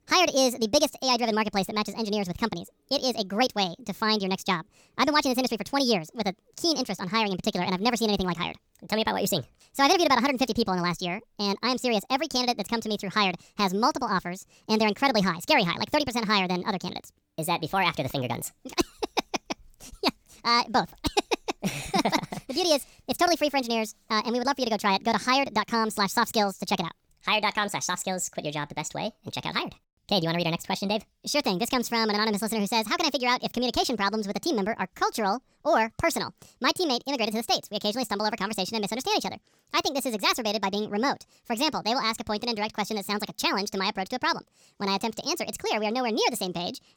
Hired is the biggest AI-driven marketplace that matches engineers with companies. It is a great way to find your next job. I've been watching this industry for 20 years with a keen interest on hiring in particular, and I've never seen anything like Hired. Tell me about what you're seeing so i've interviewed about 150 people in the last year and i am serious every candidate that's come to me through hired has multiple offers and they're incredibly high scary high like 30% higher than other candidates is that before or after the finger guns yeah uh, both the beauty is it's totally free for engineers uh, and we would love for you to go try it go to hired.com slash soft skills to check it out Hired.com slash soft skills. Quit your job the best way and check out Hired. Okay, do you want to read our next question, Dave? Sure thing. This comes from an anonymous listener who says, How can I figure out if communication problems with a team member are cultural or personal? My teammate immigrated to the States. We occasionally stumble over conversation and misunderstand each other. I think this is exacerbated by being remote. For example, they will ask a pointed and direct question that sounds like a challenge to my approach to a problem. When I attempt to answer, it's clear we are nowhere near the same page,